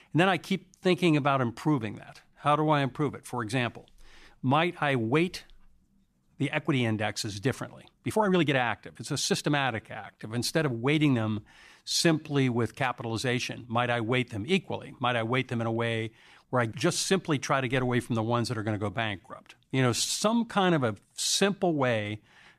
And then I keep thinking about improving that. How do I improve it? For example, might I weight the equity indexes differently? Before I really get active, it's a systematic active. Instead of weighting them simply with capitalization, might I weight them equally? Might I weight them in a way where I just simply try to get away from the ones that are going to go bankrupt? You know, some kind of a simple way